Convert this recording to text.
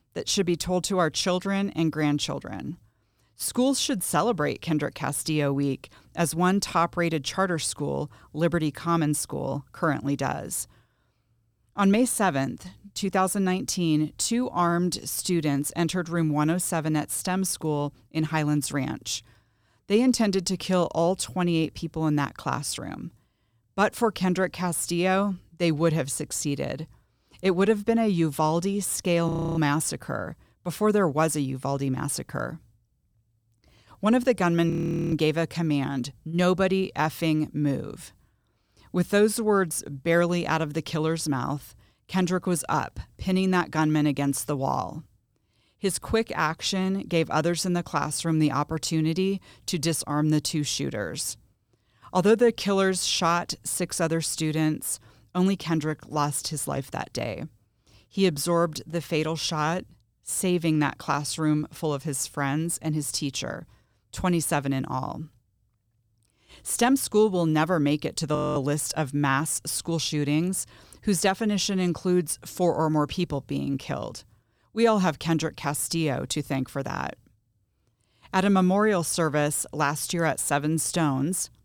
that should be told to our children and grandchildren. Schools should celebrate Kendrick Castillo Week, as one top rated charter school, Liberty Common School, currently does. On May 7th, 2019, two armed students entered room 107 at STEM School in Highlands Ranch. They intended to kill all 28 people in that classroom. But for Kendrick Castillo, they would have succeeded. It would have been a Uvalde scale massacre before there was a Uvalde massacre. One of the gunmen gave a command nobody effing move. With those words barely out of the killer's mouth, Kendrick was up, pinning that gunman against the wall. His quick action gave others in the classroom the opportunity to disarm the two shooters. Although the killers shot six other students, only Kendrick lost his life that day. He absorbed the fatal shot, saving that classroom full of his friends and his teacher, 27 in all. STEM school will never make it to the list of mass school shootings, whose definition includes four or more people being killed. We all have Kendrick Castillo to thank for that. At a memorial service last year at Seven Stones,